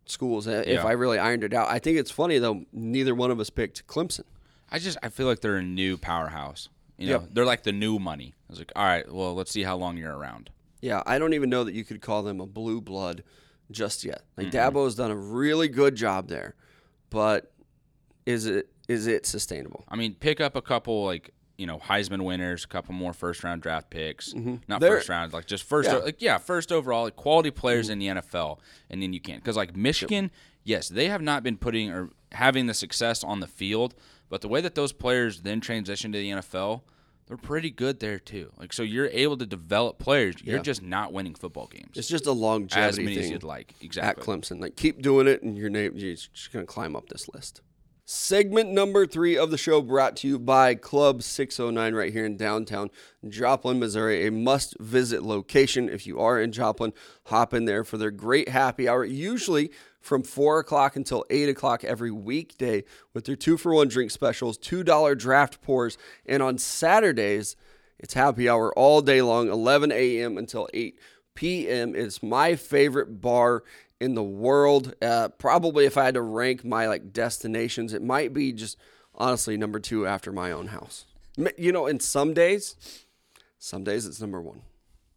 schools if I really ironed it out. I think it's funny, though, neither one of us picked Clemson. I just, I feel like they're a new powerhouse. You know, they're like the new money. I was like, all right, well, let's see how long you're around. Yeah. I don't even know that you could call them a blue blood just yet. Like Mm Dabo has done a really good job there, but is it, is it sustainable? I mean, pick up a couple, like, you know, Heisman winners, a couple more first round draft picks. Mm-hmm. Not they're, first round, like, just first, yeah. O- like, yeah, first overall, like quality players mm-hmm. in the NFL, and then you can. Because, like, Michigan, yeah. yes, they have not been putting or having the success on the field, but the way that those players then transition to the NFL, they're pretty good there, too. Like, so you're able to develop players. You're yeah. just not winning football games. It's just a longevity. As many thing as you'd like, exactly. At Clemson, like, keep doing it, and your name is just going to climb up this list. Segment number three of the show brought to you by Club 609, right here in downtown Joplin, Missouri, a must visit location. If you are in Joplin, hop in there for their great happy hour, usually from four o'clock until eight o'clock every weekday, with their two for one drink specials, two dollar draft pours, and on Saturdays, it's happy hour all day long, 11 a.m. until 8 p.m. It's my favorite bar in the world uh, probably if i had to rank my like destinations it might be just honestly number 2 after my own house you know in some days some days it's number 1